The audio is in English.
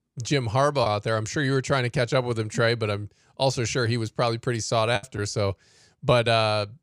Jim Harbaugh out there. I'm sure you were trying to catch up with him, Trey, but I'm also sure he was probably pretty sought after. So, but uh,